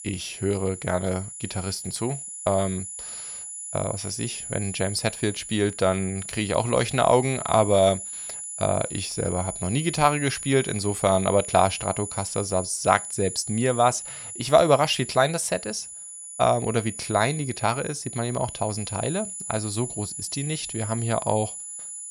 Ich höre gerne Gitarristen zu. Ähm, äh, was weiß ich. Wenn James Hetfield spielt, dann kriege ich auch leuchtende Augen. Aber äh, ich selber habe noch nie Gitarre gespielt. Insofern, aber klar, Stratocaster s- sagt selbst mir was. Ich war überrascht, wie klein das Set ist ähm, oder wie klein die Gitarre ist. Sieht man eben auch tausend Teile. Also so groß ist die nicht. Wir haben hier auch